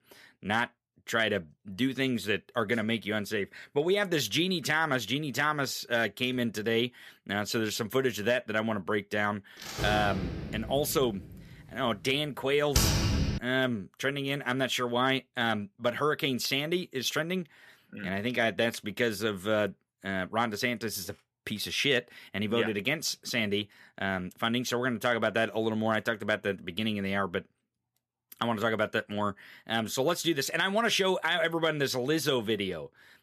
not try to do things that are going to make you unsafe. But we have this Jeannie Thomas. Jeannie Thomas uh, came in today, uh, so there's some footage of that that I want to break down. Um, and also, I don't know Dan Quayle's um, trending in. I'm not sure why, um, but Hurricane Sandy is trending, yeah. and I think I, that's because of uh, uh, Ron DeSantis is a piece of shit and he voted yeah. against sandy um, funding so we're going to talk about that a little more i talked about that at the beginning of the hour but i want to talk about that more um so let's do this and i want to show everyone this lizzo video